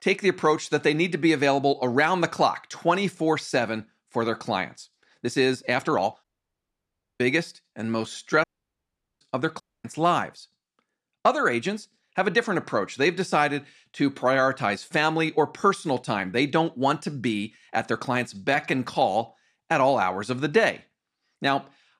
take the approach that they need to be available around the clock, 24 7 for their clients. This is, after all, biggest and most stressful purchase of their clients' lives. Other agents, have a different approach they've decided to prioritize family or personal time they don't want to be at their clients beck and call at all hours of the day now